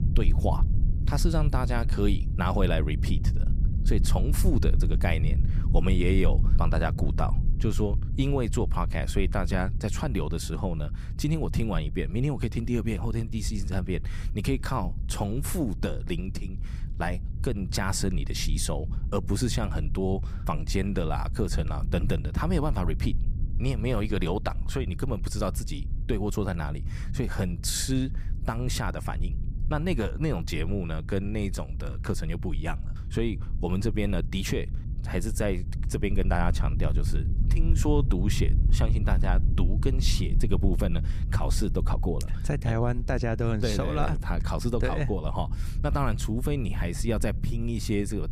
对话，它是让大家可以拿回来 repeat 的。所以重复的这个概念，我们也有帮大家顾到。就是说，因为做 podcast，所以大家在串流的时候呢，今天我听完一遍，明天我可以听第二遍，后天第四遍、三遍，你可以靠重复的聆听来更加深你的吸收，而不是像很多坊间的啦、课程啦、啊、等等的，他没有办法 repeat，你也没有一个留档，所以你根本不知道自己对或错在哪里，所以很吃当下的反应。那那个那种节目呢，跟那种的课程就不一样了，所以我们这边呢，的确。还是在这边跟大家强调，就是听说读写，相信大家读跟写这个部分呢，考试都考过了。在台湾大家都很熟了，他考试都考过了哈。那当然，除非你还是要再拼一些这个